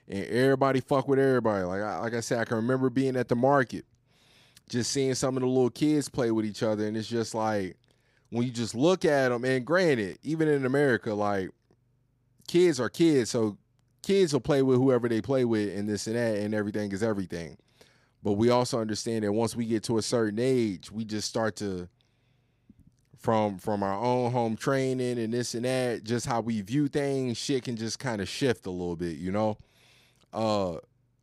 and everybody fuck with everybody. Like I, like I said, I can remember being at the market, just seeing some of the little kids play with each other, and it's just like when you just look at them. And granted, even in America, like kids are kids, so kids will play with whoever they play with, and this and that, and everything is everything but we also understand that once we get to a certain age we just start to from, from our own home training and this and that just how we view things shit can just kind of shift a little bit you know